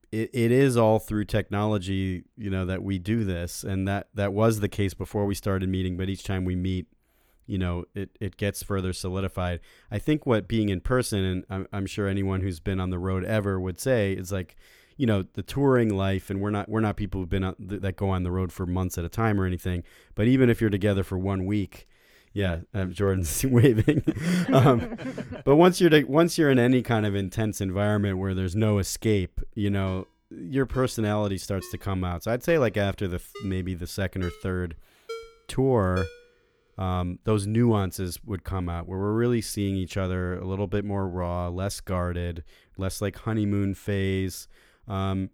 It, it is all through technology, you know, that we do this and that, that was the case before we started meeting. But each time we meet, you know, it, it gets further solidified. I think what being in person and I'm, I'm sure anyone who's been on the road ever would say is like, you know, the touring life and we're not we're not people who've been on th- that go on the road for months at a time or anything. But even if you're together for one week. Yeah, Jordan's waving. Um, but once you're de- once you're in any kind of intense environment where there's no escape, you know, your personality starts to come out. So I'd say like after the f- maybe the second or third tour, um, those nuances would come out where we're really seeing each other a little bit more raw, less guarded, less like honeymoon phase. Um,